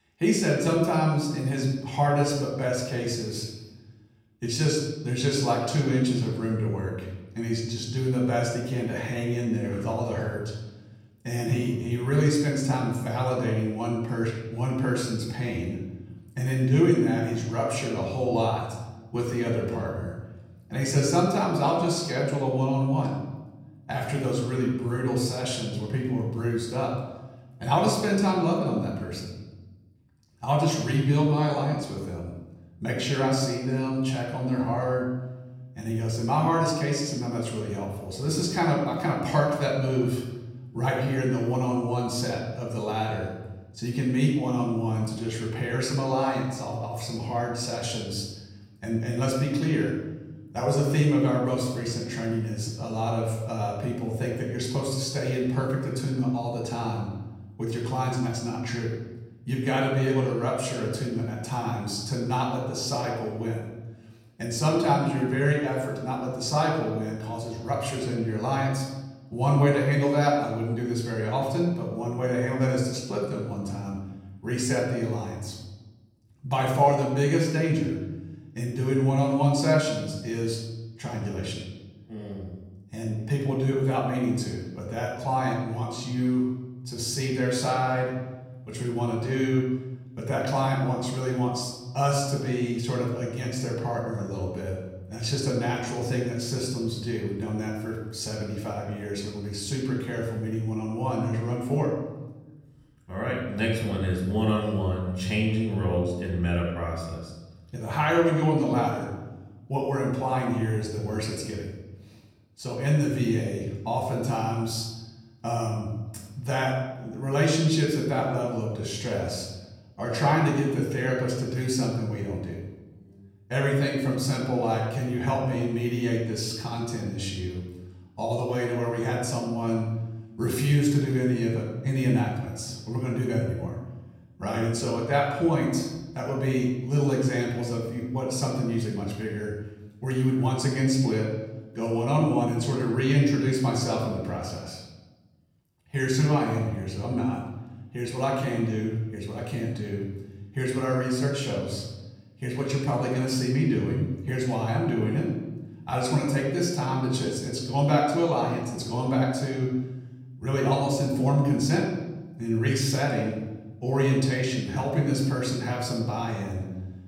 he said sometimes in his hardest but best cases, it's just there's just like two inches of room to work, and he's just doing the best he can to hang in there with all the hurt, and he mm-hmm. he really spends time validating one per- one person's pain. And in doing that he's ruptured a whole lot with the other partner. And he says sometimes I'll just schedule a one-on-one after those really brutal sessions where people are bruised up and I'll just spend time loving on that person. I'll just rebuild my alliance with them, make sure I see them, check on their heart. And he goes, "In my hardest cases and no, that's really helpful." So this is kind of I kind of parked that move right here in the one-on-one set of the ladder so you can meet one-on-one to just repair some alliance off, off some hard sessions and, and let's be clear that was a the theme of our most recent training is a lot of uh, people think that you're supposed to stay in perfect attunement all the time with your clients and that's not true you've got to be able to rupture attunement at times to not let the cycle win and sometimes your very effort to not let the cycle win causes ruptures in your alliance one way to handle that, I wouldn't do this very often, but one way to handle that is to split them one time, reset the alliance. By far the biggest danger in doing one-on-one sessions is triangulation. Mm. And people do it without meaning to, but that client wants you to see their side, which we want to do, but that client wants really wants us to be sort of against their partner a little bit that's just a natural thing that systems do we've known that for 75 years so we want to be super careful meeting one-on-one there's rung four all right next one is one-on-one changing roles in meta process. the higher we go in the ladder what we're implying here is the worse it's getting so in the va oftentimes um, that relationships at that level of distress are trying to get the therapist to do something we don't do. Everything from simple like, can you help me mediate this content issue, all the way to where we had someone refuse to do any of any enactments. Well, we're not going to do that anymore, right? And so at that point, that would be little examples of what something usually much bigger, where you would once again split, go one on one, and sort of reintroduce myself in the process. Here's who I am. Here's who I'm not. Here's what I can do. Here's what I can't do. Here's what our research shows. Here's what you're probably going to see me doing. Here's why I'm doing it. I just want to take this time to. Ch- it's, it's going back to alliance. It's mm-hmm. going back to really almost informed consent and resetting orientation, helping this person have some buy-in